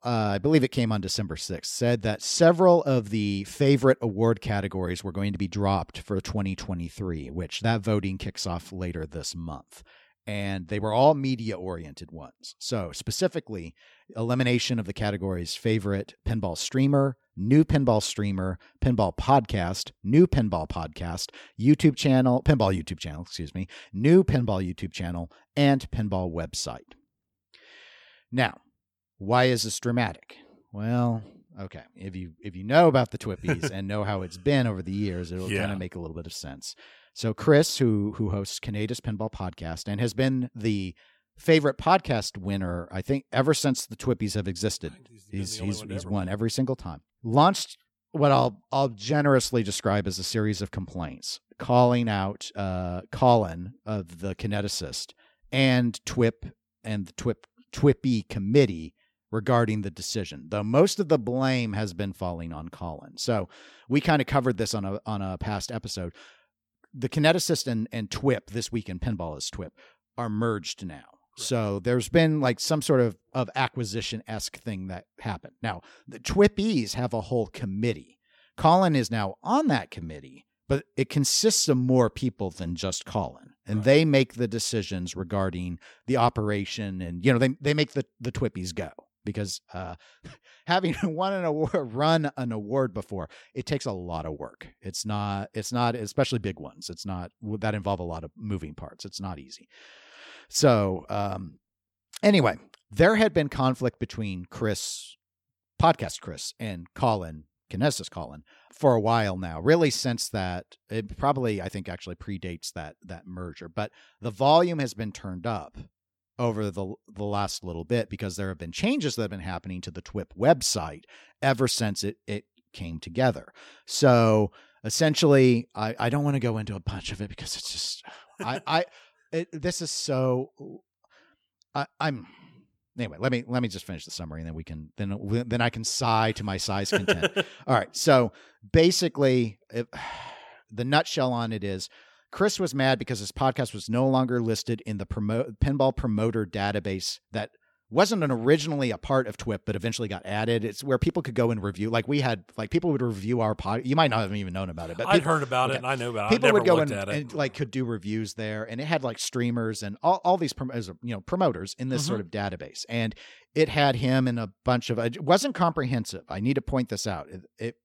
uh, i believe it came on december 6th said that several of the favorite award categories were going to be dropped for 2023 which that voting kicks off later this month and they were all media-oriented ones so specifically elimination of the categories favorite pinball streamer new pinball streamer pinball podcast new pinball podcast youtube channel pinball youtube channel excuse me new pinball youtube channel and pinball website now why is this dramatic well okay if you if you know about the twippies and know how it's been over the years it'll yeah. kind of make a little bit of sense so Chris, who who hosts Kinetis Pinball Podcast and has been the favorite podcast winner, I think, ever since the Twippies have existed. He's, he's, he's, he's ever won, won every single time. Launched what I'll I'll generously describe as a series of complaints, calling out uh, Colin, of the kineticist and Twip and the twip Twippy committee regarding the decision. Though most of the blame has been falling on Colin. So we kind of covered this on a on a past episode. The Kineticist and, and Twip, this week in Pinball is Twip, are merged now. Right. So there's been like some sort of, of acquisition esque thing that happened. Now the Twippies have a whole committee. Colin is now on that committee, but it consists of more people than just Colin. And right. they make the decisions regarding the operation and you know, they they make the, the Twippies go. Because uh, having won an award, run an award before it takes a lot of work. It's not. It's not especially big ones. It's not that involve a lot of moving parts. It's not easy. So um, anyway, there had been conflict between Chris podcast Chris and Colin Kinesis Colin for a while now. Really, since that it probably I think actually predates that that merger. But the volume has been turned up over the the last little bit because there have been changes that have been happening to the Twip website ever since it it came together. So, essentially, I, I don't want to go into a bunch of it because it's just I I it, this is so I I'm anyway, let me let me just finish the summary and then we can then then I can sigh to my size content. All right. So, basically it, the nutshell on it is Chris was mad because his podcast was no longer listed in the promo- pinball promoter database. That wasn't an originally a part of Twip, but eventually got added. It's where people could go and review. Like we had, like people would review our pod. You might not have even known about it, but I'd people, heard about okay, it. And I know about people it. People would go in and like could do reviews there, and it had like streamers and all all these prom- you know promoters in this mm-hmm. sort of database. And it had him and a bunch of. It wasn't comprehensive. I need to point this out. It, it